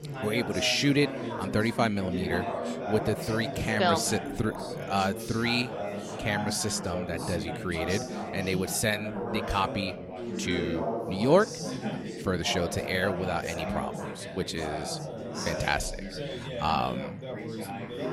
were able to shoot it on 35 mm with the three camera sy- th- uh, three camera system that Desi created, and they would send the copy to New York for the show to air without any problems, which is fantastic." Um,